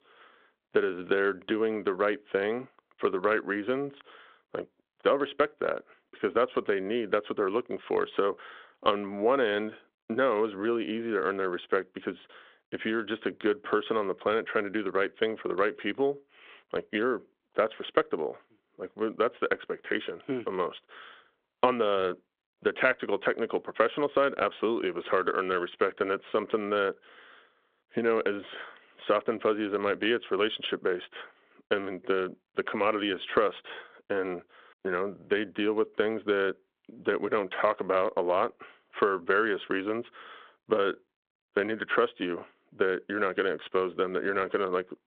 that is there doing the right thing for the right reasons like they'll respect that because that's what they need that's what they're looking for so on one end no it was really easy to earn their respect because if you're just a good person on the planet trying to do the right thing for the right people like you're that's respectable like that's the expectation the hmm. most on the the tactical technical professional side absolutely it was hard to earn their respect and it's something that you know as soft and fuzzy as it might be it's relationship based I and mean, the the commodity is trust and you know, they deal with things that, that we don't talk about a lot for various reasons, but they need to trust you that you're not gonna expose them, that you're not gonna like